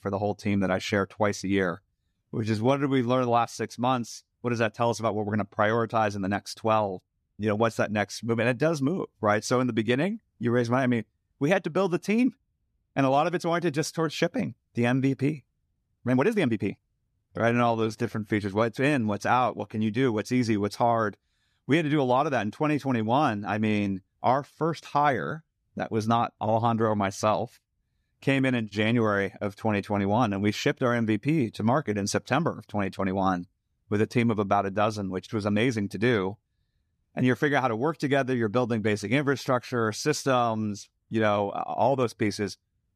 for the whole team that I share twice a year, which is what did we learn in the last six months? What does that tell us about what we're going to prioritize in the next 12? You know what's that next movement? It does move, right? So in the beginning, you raise money. I mean, we had to build the team, and a lot of it's oriented just towards shipping the MVP. I Man, what is the MVP? Right? And all those different features: what's in, what's out, what can you do, what's easy, what's hard. We had to do a lot of that in 2021. I mean, our first hire that was not Alejandro or myself came in in January of 2021, and we shipped our MVP to market in September of 2021 with a team of about a dozen, which was amazing to do and you're figuring out how to work together you're building basic infrastructure systems you know all those pieces